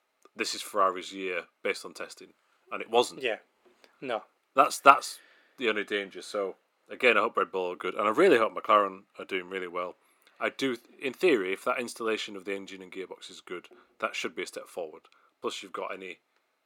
this is Ferrari's year based on testing. And it wasn't. Yeah. No. that's That's the only danger. So, again, I hope Red Bull are good. And I really hope McLaren are doing really well. I do, in theory, if that installation of the engine and gearbox is good, that should be a step forward. Plus, you've got any